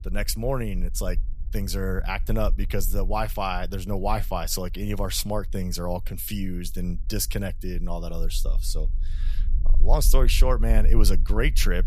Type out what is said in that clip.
the next morning it's like things are acting up because the wi-fi there's no wi-fi so like any of our smart things are all confused and disconnected and all that other stuff so uh, long story short man it was a great trip